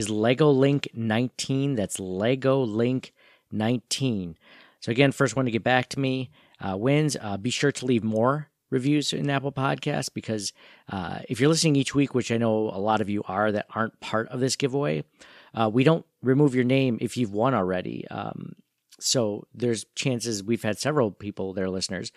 Lego Link nineteen. That's Lego Link nineteen. So again, first one to get back to me uh, wins. Uh, be sure to leave more reviews in Apple Podcasts because uh, if you're listening each week, which I know a lot of you are that aren't part of this giveaway, uh, we don't remove your name if you've won already. Um, so there's chances we've had several people their listeners,